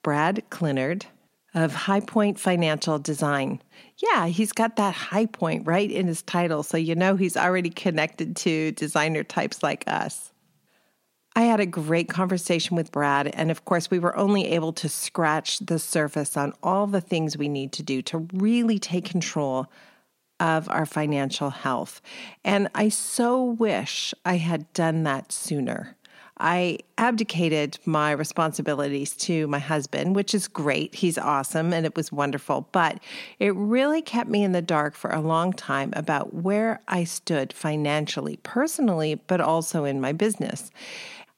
Brad Clinard of High Point Financial Design. Yeah, he's got that high point right in his title so you know he's already connected to designer types like us. I had a great conversation with Brad, and of course, we were only able to scratch the surface on all the things we need to do to really take control of our financial health. And I so wish I had done that sooner. I abdicated my responsibilities to my husband, which is great. He's awesome, and it was wonderful. But it really kept me in the dark for a long time about where I stood financially, personally, but also in my business.